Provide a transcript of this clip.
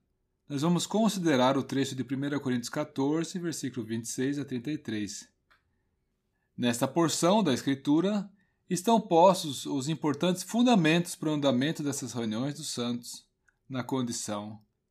nós vamos considerar o trecho de 1 Coríntios 14, versículo 26 a 33. Nesta porção da escritura estão postos os importantes fundamentos para o andamento dessas reuniões dos santos na condição